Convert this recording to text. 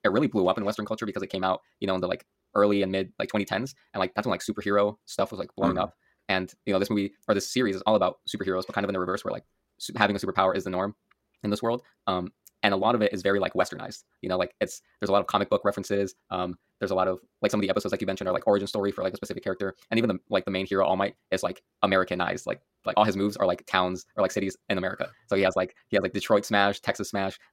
it really blew up in western culture because it came out you know in the like early and mid like 2010s and like that's when like superhero stuff was like blowing mm. up and you know this movie or this series is all about superheroes but kind of in the reverse where like su- having a superpower is the norm in this world um and a lot of it is very like westernized you know like it's there's a lot of comic book references um, there's a lot of like some of the episodes like you mentioned are like origin story for like a specific character and even the like the main hero all might is like americanized like like all his moves are like towns or like cities in america so he has like he has like detroit smash texas smash